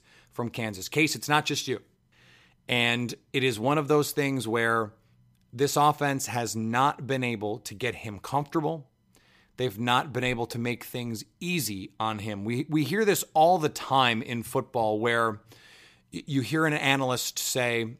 from kansas case it's not just you and it is one of those things where. This offense has not been able to get him comfortable. They've not been able to make things easy on him. We, we hear this all the time in football where you hear an analyst say,